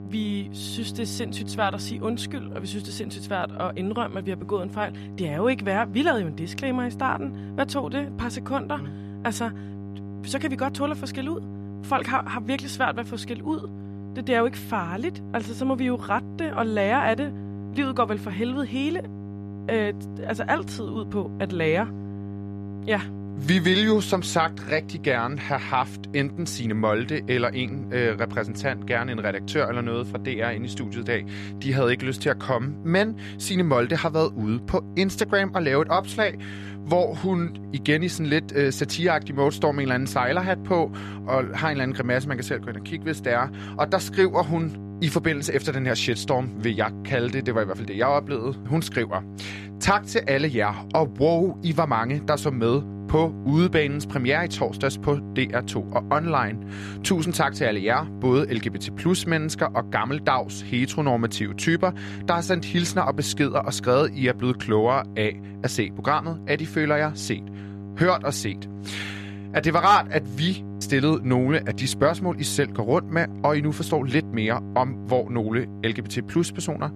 vi synes, det er sindssygt svært at sige undskyld, og vi synes, det er sindssygt svært at indrømme, at vi har begået en fejl. Det er jo ikke værd. Vi lavede jo en disclaimer i starten. Hvad tog det? Et par sekunder. Mm. Altså Så kan vi godt tåle at få ud. Folk har, har virkelig svært ved at få skilt ud. Det, det er jo ikke farligt. Altså, så må vi jo rette og lære af det. Livet går vel for helvede hele, øh, altså, altid ud på at lære. Ja. Vi ville jo, som sagt, rigtig gerne have haft enten sine Molde eller en øh, repræsentant, gerne en redaktør eller noget fra DR inde i studiet i dag. De havde ikke lyst til at komme, men sine Molde har været ude på Instagram og lavet et opslag, hvor hun igen i sådan lidt øh, står modstorm en eller anden sejlerhat på og har en eller anden grimasse, man kan selv gå ind og kigge, hvis det er. Og der skriver hun i forbindelse efter den her shitstorm, vil jeg kalde det. Det var i hvert fald det, jeg oplevede. Hun skriver Tak til alle jer, og wow I var mange, der så med på Udebanens premiere i torsdags på DR2 og online. Tusind tak til alle jer, både LGBT+, mennesker og gammeldags heteronormative typer, der har sendt hilsner og beskeder og skrevet, I er blevet klogere af at se programmet, at I føler jer set, hørt og set. At det var rart, at vi stillet nogle af de spørgsmål, I selv går rundt med, og I nu forstår lidt mere om, hvor nogle LGBT-plus-personer